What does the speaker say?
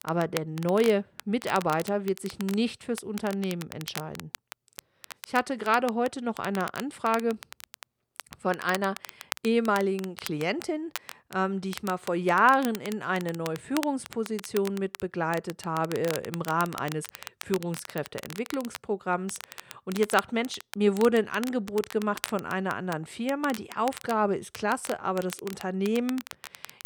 aber der neue Mitarbeiter wird sich nicht fürs Unternehmen entscheiden. Ich hatte gerade heute noch eine Anfrage. Von einer ehemaligen Klientin, ähm, die ich mal vor Jahren in eine neue Führungsposition mitbegleitet habe, äh, im Rahmen eines Führungskräfteentwicklungsprogramms. Und jetzt sagt, Mensch, mir wurde ein Angebot gemacht von einer anderen Firma, die Aufgabe ist klasse, aber das Unternehmen